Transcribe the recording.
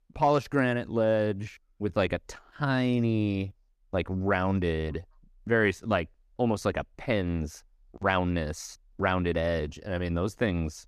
polished granite ledge with like a tiny, like rounded, very like almost like a pen's roundness, rounded edge. And I mean those things